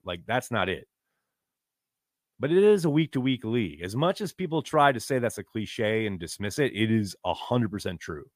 like that's not it but it is a week to week league as much as people try to say that's a cliche and dismiss it it is 100% true